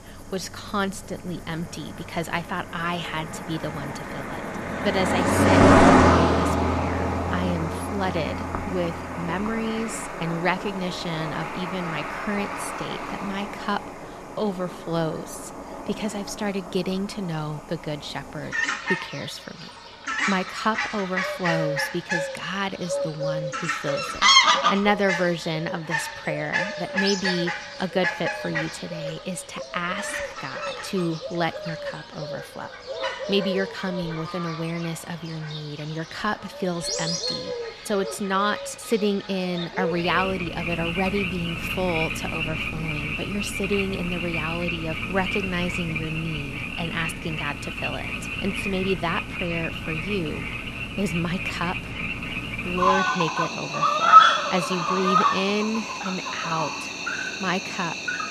was constantly empty because I thought I had to be the one to fill it. But as I sit and I pray this prayer, I am flooded with memories and recognition of even my current state that my cup overflows because I've started getting to know the good shepherd who cares for me. My cup overflows because God is the one who fills it. Another version of this prayer that may be a good fit for you today is to ask God to let your cup overflow. Maybe you're coming with an awareness of your need and your cup feels empty. So it's not sitting in a reality of it already being full to overflowing, but you're sitting in the reality of recognizing your need and asking God to fill it. And so maybe that prayer for you is, My cup, Lord, make it overflow. As you breathe in and out, My cup,